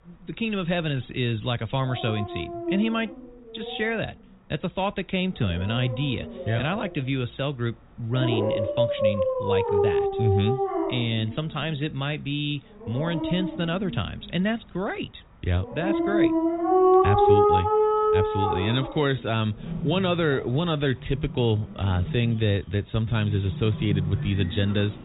the kingdom of heaven is, is like a farmer sowing seed. And he might just share that. That's a thought that came to him, an idea. Yeah. And I like to view a cell group running and functioning like that. Mm-hmm. And sometimes it might be more intense than other times. And that's great. Yeah. That's great. Absolutely. Absolutely. And of course, um, one other one other typical uh, thing that, that sometimes is associated with these agendas.